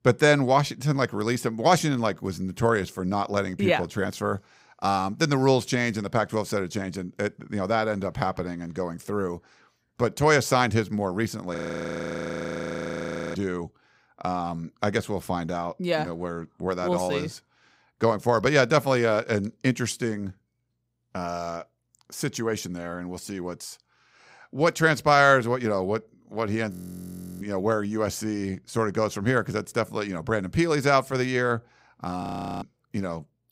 But then Washington like released him. Washington like was notorious for not letting people yeah. transfer. Um, then the rules changed and the Pac 12 set it changed. and it, you know that ended up happening and going through. But Toya signed his more recently. do. Um, I guess we'll find out. Yeah. You know, where, where that we'll all see. is going forward? But yeah, definitely a, an interesting uh, situation there, and we'll see what's what transpires. What you know, what, what he ends and you know where USC sort of goes from here. Because that's definitely you know Brandon Peely's out for the year. Um, you know,